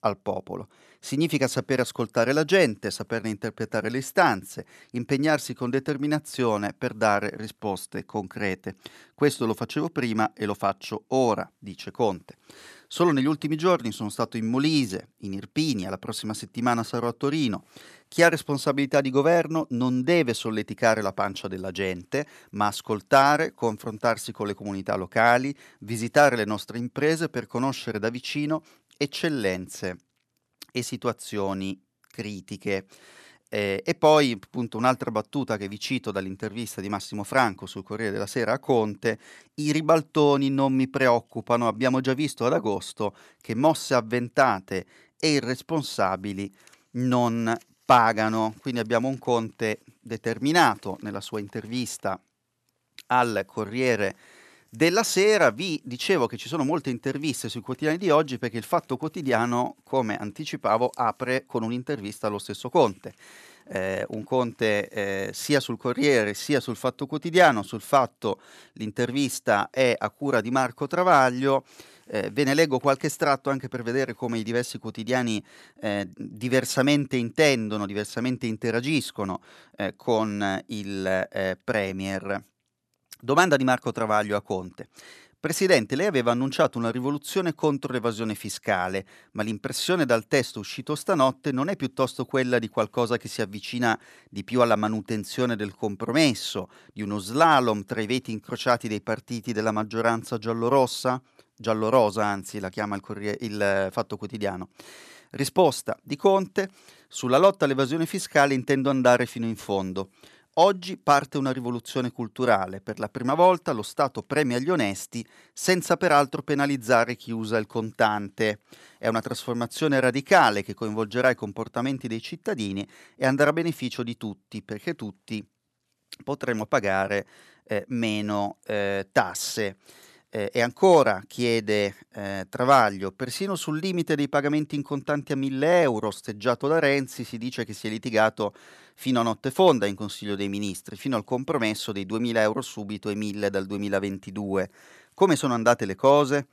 al popolo. Significa sapere ascoltare la gente, saperne interpretare le istanze, impegnarsi con determinazione per dare risposte concrete. Questo lo facevo prima e lo faccio ora, dice Conte. Solo negli ultimi giorni sono stato in Molise, in Irpinia, la prossima settimana sarò a Torino. Chi ha responsabilità di governo non deve solleticare la pancia della gente, ma ascoltare, confrontarsi con le comunità locali, visitare le nostre imprese per conoscere da vicino eccellenze e situazioni critiche. E poi appunto un'altra battuta che vi cito dall'intervista di Massimo Franco sul Corriere della Sera a Conte: I ribaltoni non mi preoccupano, abbiamo già visto ad agosto che mosse avventate e irresponsabili non pagano, quindi abbiamo un Conte determinato nella sua intervista al Corriere. Della sera vi dicevo che ci sono molte interviste sui quotidiani di oggi perché il Fatto Quotidiano, come anticipavo, apre con un'intervista allo stesso Conte. Eh, un conte eh, sia sul Corriere sia sul Fatto Quotidiano. Sul fatto, l'intervista è a cura di Marco Travaglio. Eh, ve ne leggo qualche estratto anche per vedere come i diversi quotidiani eh, diversamente intendono, diversamente interagiscono eh, con il eh, Premier. Domanda di Marco Travaglio a Conte. Presidente, lei aveva annunciato una rivoluzione contro l'evasione fiscale, ma l'impressione dal testo uscito stanotte non è piuttosto quella di qualcosa che si avvicina di più alla manutenzione del compromesso, di uno slalom tra i veti incrociati dei partiti della maggioranza giallorossa, giallorosa anzi la chiama il, Corriere, il fatto quotidiano. Risposta di Conte, sulla lotta all'evasione fiscale intendo andare fino in fondo. Oggi parte una rivoluzione culturale, per la prima volta lo Stato premia gli onesti senza peraltro penalizzare chi usa il contante. È una trasformazione radicale che coinvolgerà i comportamenti dei cittadini e andrà a beneficio di tutti perché tutti potremo pagare eh, meno eh, tasse. E ancora, chiede eh, Travaglio, persino sul limite dei pagamenti in contanti a 1000 euro osteggiato da Renzi si dice che si è litigato fino a notte fonda in Consiglio dei Ministri, fino al compromesso dei 2000 euro subito e 1000 dal 2022. Come sono andate le cose?